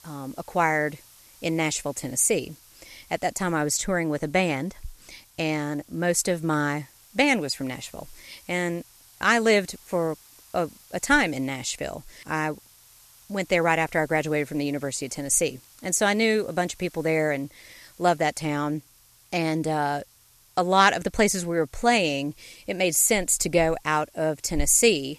Um, Acquired in Nashville, Tennessee. At that time, I was touring with a band, and most of my band was from Nashville. And I lived for a a time in Nashville. I went there right after I graduated from the University of Tennessee. And so I knew a bunch of people there and loved that town. And uh, a lot of the places we were playing, it made sense to go out of Tennessee